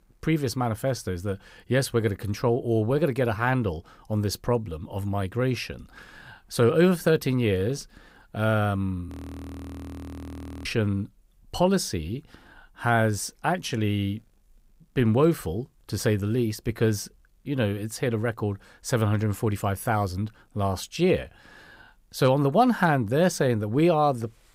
previous manifestos that yes we're going to control or we're going to get a handle on this problem of migration so over 13 years um, migration policy has actually been woeful to say the least because you know it's hit a record 745000 last year so on the one hand, they're saying that we are the,